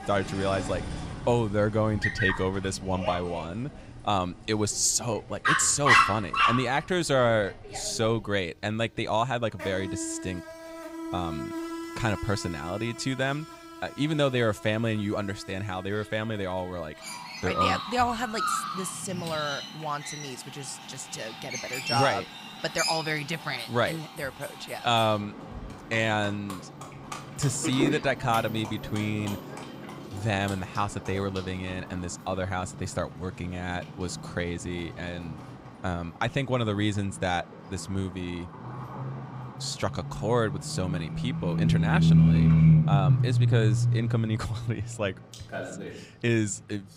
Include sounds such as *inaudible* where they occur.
to realize like Oh, they're going to take over this one by one. Um, it was so like it's so funny and the actors are so great and like they all had like a very distinct um, kind of personality to them. Uh, even though they were a family and you understand how they were a family, they all were like their right, own. They, have, they all had like s- the similar wants and needs, which is just to get a better job, right. but they're all very different right. in their approach, yeah. Um and to see *laughs* the dichotomy between them and the house that they were living in, and this other house that they start working at, was crazy. And um, I think one of the reasons that this movie struck a chord with so many people internationally um, is because income inequality is like is, is